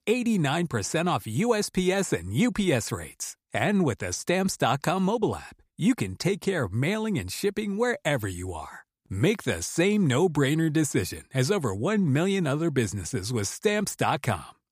89% off USPS and UPS rates. And with the Stamps.com mobile app, you can take care of mailing and shipping wherever you are. Make the same no brainer decision as over 1 million other businesses with Stamps.com.